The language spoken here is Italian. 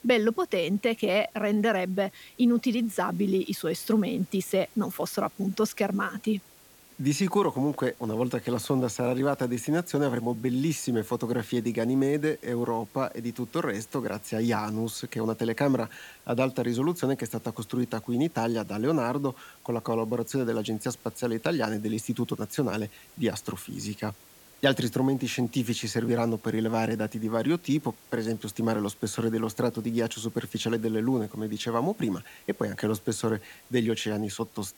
bello potente che renderebbe inutilizzabili i suoi strumenti se non fossero appunto schermati. Di sicuro comunque una volta che la sonda sarà arrivata a destinazione avremo bellissime fotografie di Ganimede, Europa e di tutto il resto grazie a Janus, che è una telecamera ad alta risoluzione che è stata costruita qui in Italia da Leonardo con la collaborazione dell'Agenzia Spaziale Italiana e dell'Istituto Nazionale di Astrofisica. Gli altri strumenti scientifici serviranno per rilevare dati di vario tipo, per esempio stimare lo spessore dello strato di ghiaccio superficiale delle lune, come dicevamo prima, e poi anche lo spessore degli oceani